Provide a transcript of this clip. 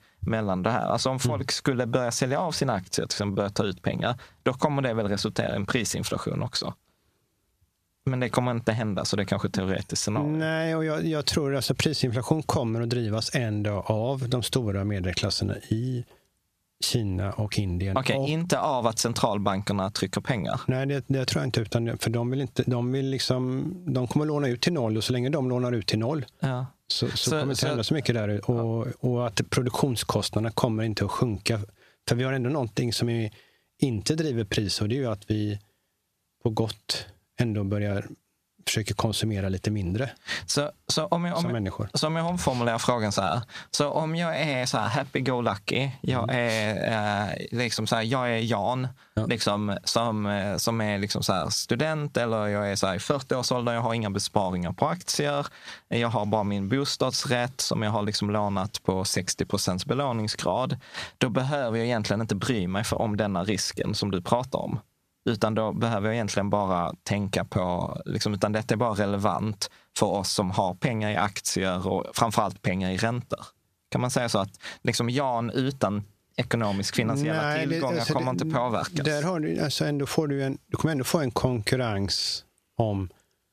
mellan det här. Alltså om folk mm. skulle börja sälja av sina aktier, till börja ta ut pengar, då kommer det väl resultera i en prisinflation också? Men det kommer inte hända, så det är kanske ett teoretiskt scenario. Nej, och jag, jag tror att alltså prisinflation kommer att drivas ändå av de stora medelklasserna i Kina och Indien. Okej, okay, inte av att centralbankerna trycker pengar? Nej, det, det tror jag inte. Utan det, för de, vill inte de, vill liksom, de kommer att låna ut till noll och så länge de lånar ut till noll ja. så, så, så kommer så, det inte hända så, så mycket där. Och, ja. och att Produktionskostnaderna kommer inte att sjunka. För vi har ändå någonting som är, inte driver pris, och det är ju att vi på gott ändå börjar försöker konsumera lite mindre så, så om jag, om som jag, människor. Så om jag omformulerar frågan så här. Så om jag är happy-go-lucky, jag, mm. eh, liksom jag är Jan ja. liksom, som, som är liksom så här student eller jag är i 40 och jag har inga besparingar på aktier, jag har bara min bostadsrätt som jag har liksom lånat på 60 procents belåningsgrad. Då behöver jag egentligen inte bry mig för, om denna risken som du pratar om. Utan då behöver jag egentligen bara tänka på... Liksom, utan Detta är bara relevant för oss som har pengar i aktier och framförallt pengar i räntor. Kan man säga så att liksom, Jan utan ekonomisk finansiella Nej, det, tillgångar alltså, kommer det, inte påverkas? Där har, alltså ändå får du, en, du kommer ändå få en konkurrens om